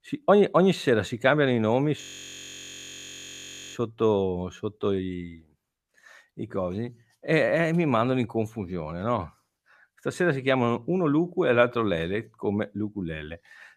Si, ogni, ogni sera si cambiano i nomi sotto, sotto i, i cosi e, e mi mandano in confusione. No? Stasera si chiamano uno Lucu e l'altro Lele, come Lucu Lele.